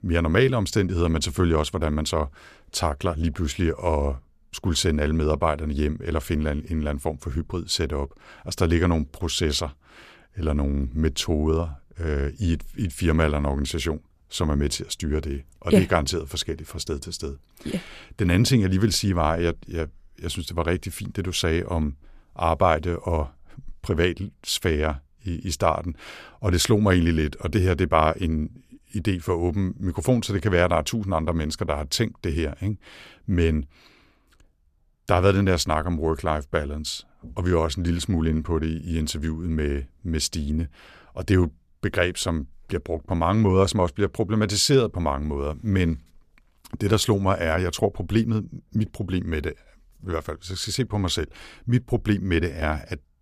mere normale omstændigheder, men selvfølgelig også, hvordan man så takler lige pludselig at skulle sende alle medarbejderne hjem eller finde en, en eller anden form for hybrid-setup. Altså, der ligger nogle processer eller nogle metoder øh, i, et, i et firma eller en organisation, som er med til at styre det, og yeah. det er garanteret forskelligt fra sted til sted. Yeah. Den anden ting, jeg lige vil sige, var, at jeg, jeg, jeg synes, det var rigtig fint, det du sagde om arbejde og privat sfære i, i starten, og det slog mig egentlig lidt, og det her, det er bare en idé for åben mikrofon, så det kan være, at der er tusind andre mennesker, der har tænkt det her, ikke? men der har været den der snak om work-life balance, og vi var også en lille smule inde på det i interviewet med, med Stine, og det er jo begreb, som bliver brugt på mange måder, og som også bliver problematiseret på mange måder. Men det, der slog mig, er, jeg tror, problemet, mit problem med det, i hvert fald, hvis jeg skal se på mig selv, mit problem med det er, at